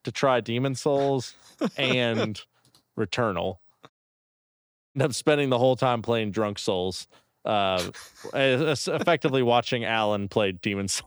to try Demon Souls and Returnal um, ended up spending the whole time playing Drunk Souls uh effectively watching Alan play demon